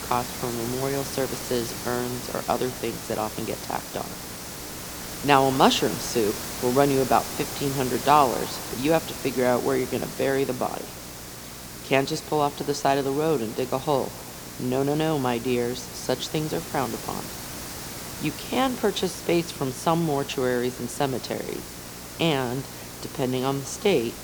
costs for memorial services, urns, or other things that often get tacked on. Now, a mushroom soup will run you about $1,500, but you have to figure out where you're going to bury the body. Can't just pull off to the side of the road and dig a hole. No, no, no, my dears, such things are frowned upon. You can purchase space from some mortuaries and cemeteries, and depending on the state,